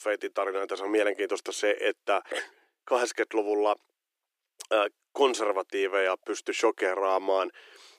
Fatein tarinaan, tässä on mielenkiintoista se, että 80-luvulla konservatiiveja pystyi shokeraamaan